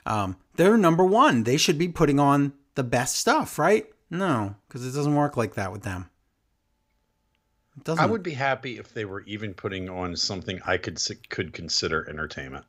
um, they're number one. They should be putting on the best stuff, right? No, because it doesn't work like that with them. I would be happy if they were even putting on something I could, could consider entertainment.